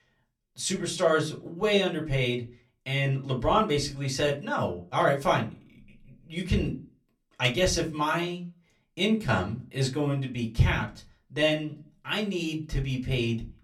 superstars way underpaid and LeBron basically said, "No. All right, fine. You can I guess if my income is going to be capped, then I need to be paid